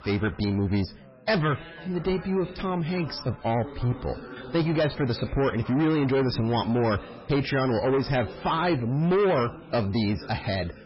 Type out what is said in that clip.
favorite B movies ever. And the debut of Tom Hanks of all people. thank you guys for the support. And if you really enjoy this and want more, Patreon will always have five more of these ahead